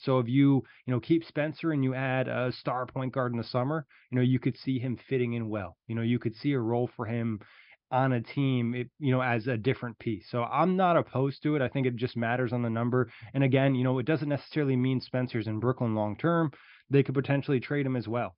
So if you, you know, keep Spencer and you add a star point guard in the summer, you know, you could see him fitting in well. You know, you could see a role for him on a team you know as a different piece so I'm not opposed to it I think it just matters on the number and again you know it doesn't necessarily mean Spencer's in Brooklyn long term they could potentially trade him as well